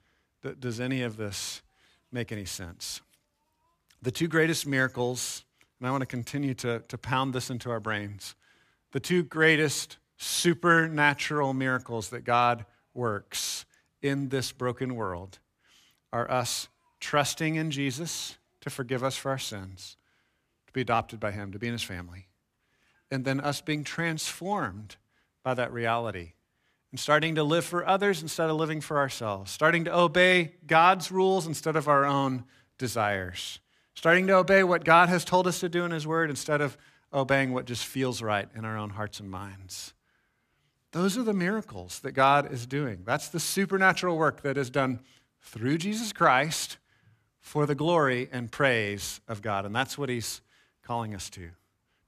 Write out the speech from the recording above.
that does any of this make any sense the two greatest miracles and i want to continue to, to pound this into our brains the two greatest supernatural miracles that god works in this broken world are us trusting in jesus to forgive us for our sins to be adopted by him to be in his family and then us being transformed by that reality and starting to live for others instead of living for ourselves. Starting to obey God's rules instead of our own desires. Starting to obey what God has told us to do in His Word instead of obeying what just feels right in our own hearts and minds. Those are the miracles that God is doing. That's the supernatural work that is done through Jesus Christ for the glory and praise of God. And that's what He's calling us to.